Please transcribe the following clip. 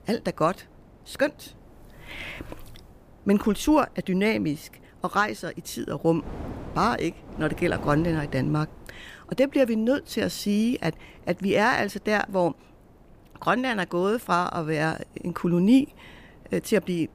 Alt er godt. Skønt. Men kultur er dynamisk. Og rejser i tid og rum, bare ikke når det gælder grønlænder i Danmark. Og det bliver vi nødt til at sige, at, at vi er altså der, hvor grønland er gået fra at være en koloni til at blive